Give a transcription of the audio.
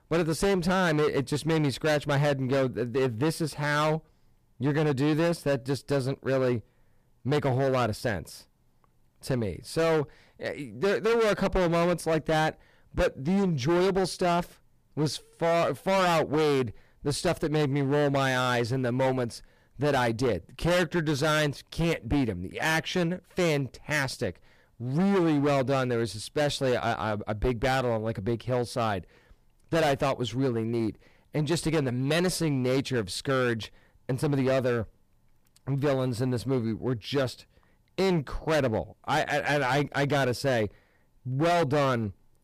But at the same time, it, it just made me scratch my head and go, this is how you're going to do this. That just doesn't really make a whole lot of sense to me. So there, there were a couple of moments like that, but the enjoyable stuff, was far far outweighed the stuff that made me roll my eyes in the moments that I did. Character designs can't beat him. The action, fantastic, really well done. There was especially a, a, a big battle on like a big hillside that I thought was really neat. And just again, the menacing nature of Scourge and some of the other villains in this movie were just incredible. I and I, I, I gotta say, well done